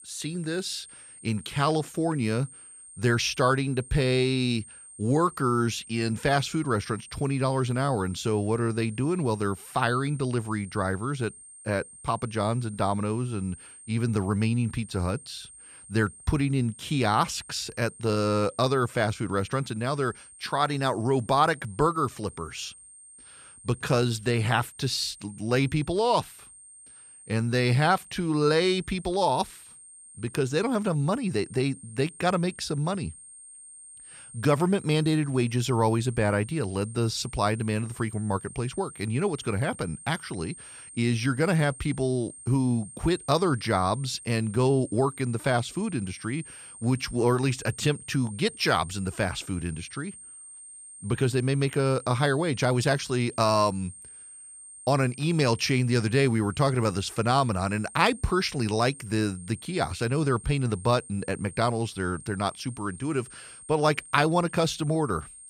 seen this in California? They're starting to pay workers in fast food restaurants twenty dollars an hour. And so, what are they doing? Well, they're firing delivery drivers at at Papa Johns and Domino's and even the remaining Pizza Huts. They're putting in kiosks at the other fast food restaurants, and now they're trotting out robotic burger flippers because they have to sl- lay people off, and they have to lay people off because they don't have enough money. They they they got to make some money. Government mandated wages are always a bad idea. Let the supply and demand of the frequent marketplace work. And you know what's going to happen, actually, is you're going to have people who quit other jobs and go work in the fast food industry, which will, or at least attempt to get jobs in the fast food industry because they may make a, a higher wage. I was actually. Um, on an email chain the other day, we were talking about this phenomenon, and I personally like the the kiosks. I know they're a pain in the butt, and at McDonald's, they're they're not super intuitive. But like, I want a custom order.